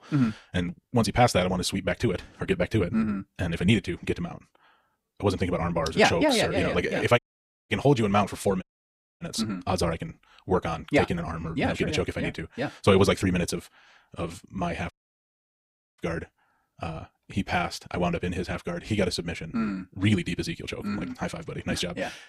And once he passed that, I want to sweep back to it or get back to it, mm-hmm. and if I needed to, get to mount i wasn't thinking about arm bars or yeah. chokes yeah, yeah, or yeah, you know yeah, like yeah. if i can hold you in mount for four minutes mm-hmm. odds are i can work on yeah. taking an arm or yeah, you know, sure, getting yeah. a choke if i yeah. need to yeah so it was like three minutes of of my half guard uh he passed i wound up in his half guard he got a submission mm. really deep ezekiel choke mm. like high five buddy nice job yeah